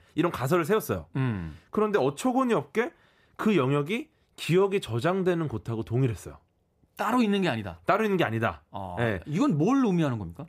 이런 가설을 세웠어요. 음. 그런데 어처구니 없게 그 영역이 기억이 저장되는 곳하고 동일했어요. 따로 있는 게 아니다. 따로 있는 게 아니다. 예. 아, 네. 이건 뭘 의미하는 겁니까?